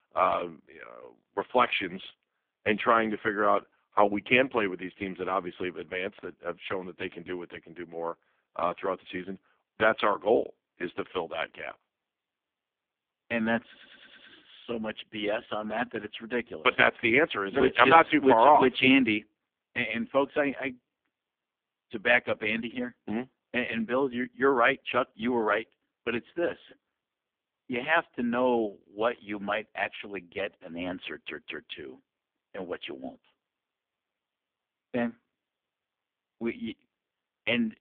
you know, reflections and trying to figure out how we can play with these teams that obviously have advanced, that have shown that they can do what they can do more uh, throughout the season, that's our goal: is to fill that gap. And that's so much BS on that that it's ridiculous. But that's the answer, isn't which it? Is, I'm not too which, far off. Which Andy and, and folks, I, I to back up Andy here mm-hmm. and, and Bill, you're, you're right, Chuck, you were right, but it's this. You have to know what you might actually get an answer to, and what you won't. Okay. We, and